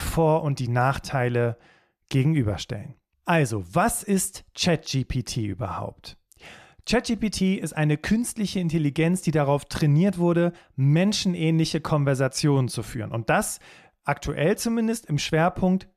Vor- und die Nachteile gegenüberstellen. Also, was ist ChatGPT überhaupt? ChatGPT ist eine künstliche Intelligenz, die darauf trainiert wurde, menschenähnliche Konversationen zu führen. Und das Aktuell zumindest im Schwerpunkt